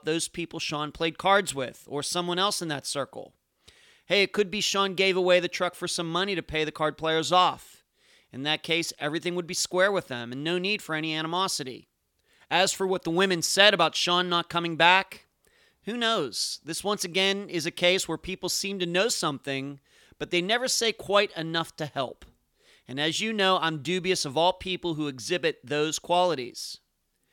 those people Sean played cards with or someone else in that circle. Hey, it could be Sean gave away the truck for some money to pay the card players off. In that case, everything would be square with them and no need for any animosity. As for what the women said about Sean not coming back, who knows? This once again is a case where people seem to know something, but they never say quite enough to help. And as you know, I'm dubious of all people who exhibit those qualities.